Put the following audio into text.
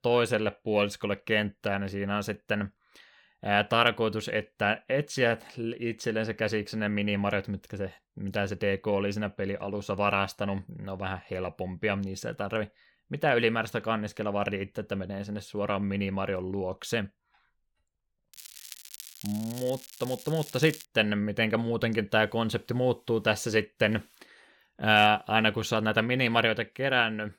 toiselle puoliskolle kenttään, niin siinä on sitten tarkoitus, että etsiä itselleen se käsiksi ne minimarjot, se, mitä se DK oli siinä pelin alussa varastanut. Ne on vähän helpompia, niissä ei tarvi. mitään ylimääräistä kanniskelavarjaa itse, että menee sinne suoraan minimarjon luokse. Mutta, mutta, mutta sitten, miten muutenkin tämä konsepti muuttuu tässä sitten, Ää, aina kun sä oot näitä minimarioita